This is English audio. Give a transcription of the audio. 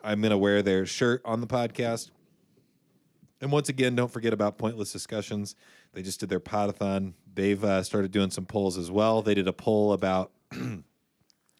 I'm gonna wear their shirt on the podcast. And once again, don't forget about pointless discussions. They just did their pod-a-thon. They've uh, started doing some polls as well. They did a poll about.